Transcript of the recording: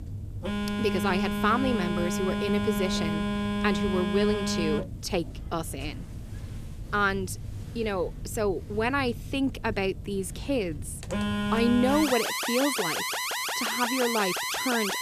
because I had family members who were in a position and who were willing to take us in. And, you know, so when I think about these kids, I know what it feels like. To have your life turned